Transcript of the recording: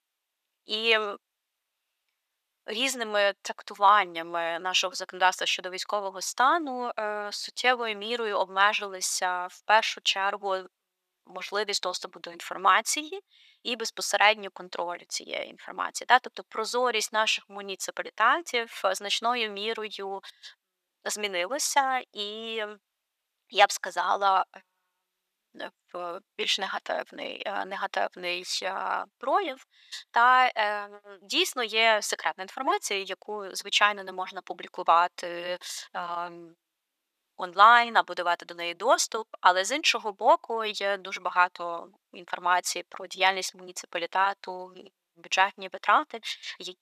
І різними трактуваннями нашого законодавства щодо військового стану суттєвою мірою обмежилися в першу чергу можливість доступу до інформації і безпосередньо контролю цієї інформації. Тобто, прозорість наших муніципалітатів значною мірою змінилася, і я б сказала. В більш негативний негативний прояв, та дійсно є секретна інформація, яку, звичайно, не можна публікувати онлайн або давати до неї доступ. Але з іншого боку, є дуже багато інформації про діяльність муніципалітету. Бюджетні витрати,